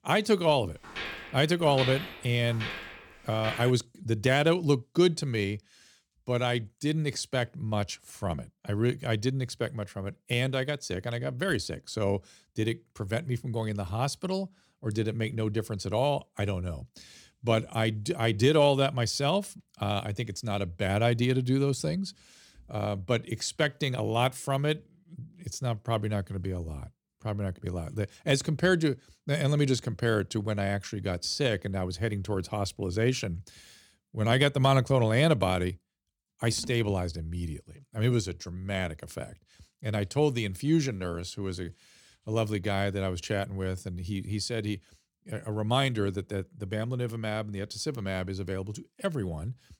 I took all of it. I took all of it, and uh, I was the data looked good to me, but I didn't expect much from it. I re- I didn't expect much from it, and I got sick, and I got very sick. So, did it prevent me from going in the hospital, or did it make no difference at all? I don't know. But I d- I did all that myself. Uh, I think it's not a bad idea to do those things. Uh, but expecting a lot from it, it's not probably not going to be a lot. Probably not going to be a lot. As compared to, and let me just compare it to when I actually got sick and I was heading towards hospitalization. When I got the monoclonal antibody, I stabilized immediately. I mean, it was a dramatic effect. And I told the infusion nurse, who was a, a lovely guy that I was chatting with, and he, he said he, a reminder that that the bamlanivimab and the etusivimab is available to everyone.